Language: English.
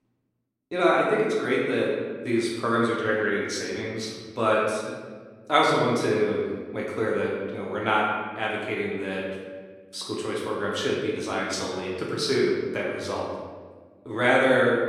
You know, I think it's great that these programs are generating savings, but I also want to make clear that, you know, we're not advocating that. School choice programs should be designed solely to pursue that result. Rather,